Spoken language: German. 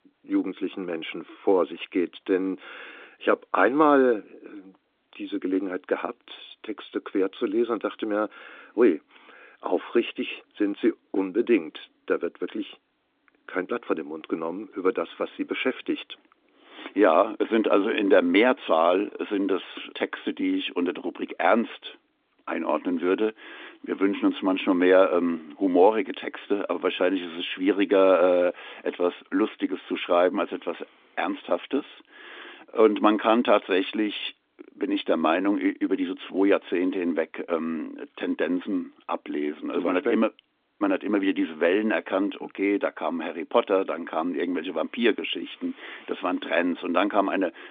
jugendlichen Menschen vor sich geht. Denn ich habe einmal diese Gelegenheit gehabt, Texte quer zu lesen und dachte mir, ui, aufrichtig sind sie unbedingt. Da wird wirklich kein Blatt von dem Mund genommen über das, was sie beschäftigt. Ja, es sind also in der Mehrzahl, sind es sind das Texte, die ich unter der Rubrik Ernst Einordnen würde. Wir wünschen uns manchmal mehr ähm, humorige Texte, aber wahrscheinlich ist es schwieriger, äh, etwas Lustiges zu schreiben als etwas Ernsthaftes. Und man kann tatsächlich, bin ich der Meinung, über diese zwei Jahrzehnte hinweg ähm, Tendenzen ablesen. Also man hat immer. Man hat immer wieder diese Wellen erkannt. Okay, da kam Harry Potter, dann kamen irgendwelche Vampirgeschichten. Das waren Trends. Und dann kam eine